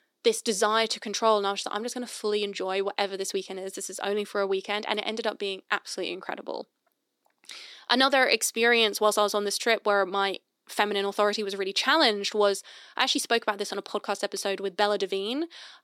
this desire to control and i was just like i'm just going to fully enjoy whatever this weekend is this is only for a weekend and it ended up being absolutely incredible another experience whilst i was on this trip where my feminine authority was really challenged was i actually spoke about this on a podcast episode with bella devine